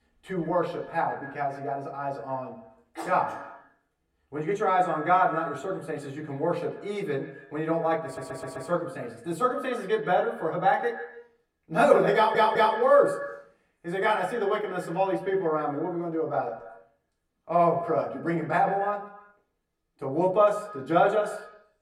to worship. How? Because he got his eyes on God. When you get your eyes on God and not your circumstances, you can worship even when you don't like the circumstances. Did circumstances get better for Habakkuk? No, they got worse. He said, God, I see the wickedness of all these people around me. What are we going to do about it? Oh, crud. You're bringing Babylon? To whoop us, to judge us,